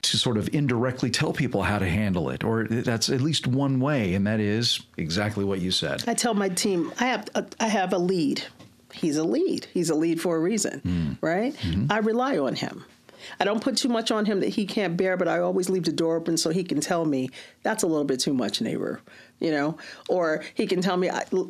to sort of indirectly tell people how to handle it or that's at least one way and that is exactly what you said i tell my team i have a, i have a lead he's a lead he's a lead for a reason mm. right mm-hmm. i rely on him i don't put too much on him that he can't bear but i always leave the door open so he can tell me that's a little bit too much neighbor you know or he can tell me